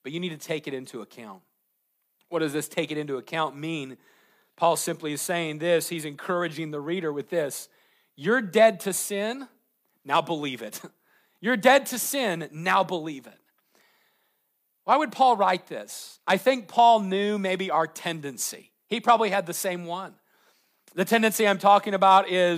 but you need to take it into account. What does this take it into account mean? Paul simply is saying this, he's encouraging the reader with this You're dead to sin, now believe it. You're dead to sin, now believe it. Why would Paul write this? I think Paul knew maybe our tendency. He probably had the same one. The tendency I'm talking about